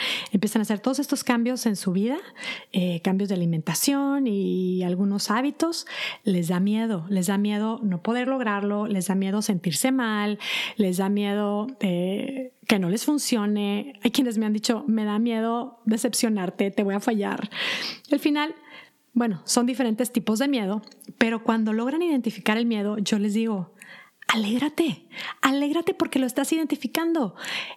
empiezan a hacer todos estos cambios en su vida, eh, cambios de alimentación y algunos hábitos, les da miedo, les da miedo no poder lograrlo, les da miedo sentirse mal, les da miedo... Eh, que no les funcione. Hay quienes me han dicho, "Me da miedo decepcionarte, te voy a fallar." Al final, bueno, son diferentes tipos de miedo, pero cuando logran identificar el miedo, yo les digo, "Alégrate, alégrate porque lo estás identificando.